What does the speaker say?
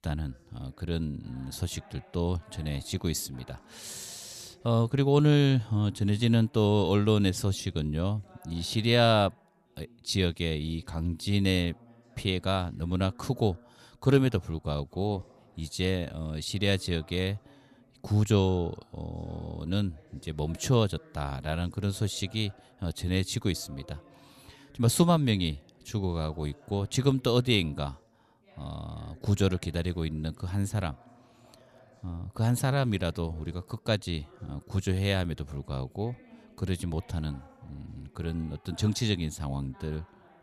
그런 소식들도 전해지고 있습니다. 그리고 오늘 전해지는 또 언론의 소식은요. 이 시리아 지역의 이 강진의 피해가 너무나 크고 그럼에도 불구하고 이제 시리아 지역의 구조는 이제 멈추어졌다라는 그런 소식이 전해지고 있습니다. 정말 수만 명이 죽어가고 있고 지금 또어디인가 어, 구조를 기다리고 있는 그한 사람. 어, 그 그한 사람이라도 우리가 그까지 구조해야 함에도 불구하고 그러지 못하는 그런 어떤 정치적인